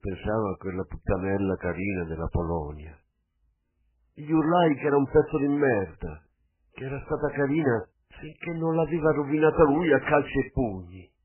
pensavo a quella puttanella carina della Polonia. Gli urlai che era un pezzo di merda, che era stata carina finché non l'aveva rovinata lui a calci e pugni.